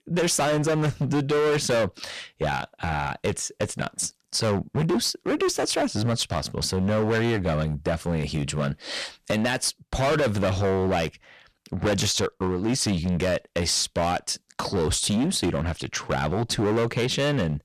there's signs on the, the door so yeah uh, it's, it's nuts so reduce reduce that stress as much as possible so know where you're going definitely a huge one and that's part of the whole like register early so you can get a spot close to you so you don't have to travel to a location and